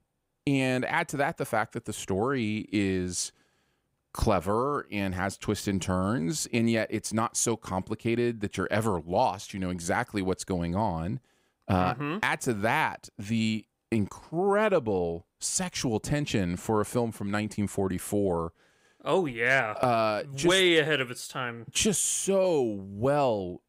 and add to that the fact that the story is clever and has twists and turns, and yet it's not so complicated that you're ever lost. You know exactly what's going on. Mm-hmm. Uh, add to that the incredible sexual tension for a film from 1944. Oh yeah. Uh, just, way ahead of its time. Just so well